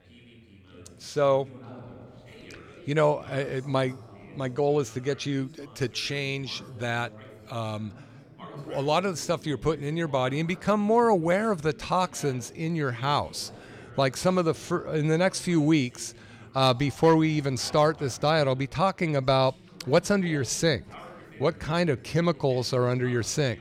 so you know I, it, my my goal is to get you to change that. Um, a lot of the stuff you're putting in your body, and become more aware of the toxins in your house. Like some of the fir- in the next few weeks, uh, before we even start this diet, I'll be talking about what's under your sink, what kind of chemicals are under your